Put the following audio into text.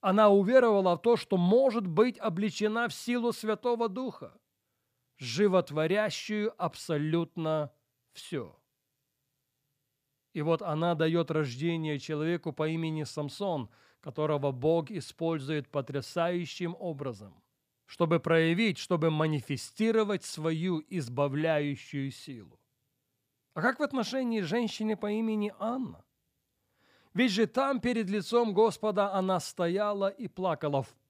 Она уверовала в то, что может быть обличена в силу Святого Духа, животворящую абсолютно все. И вот она дает рождение человеку по имени Самсон, которого Бог использует потрясающим образом, чтобы проявить, чтобы манифестировать свою избавляющую силу. А как в отношении женщины по имени Анна? Ведь же там перед лицом Господа она стояла и плакала в